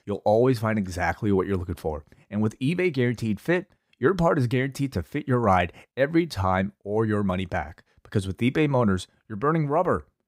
you'll always find exactly what you're looking for. And with eBay Guaranteed Fit, your part is guaranteed to fit your ride every time or your money back. Because with eBay Motors, you're burning rubber,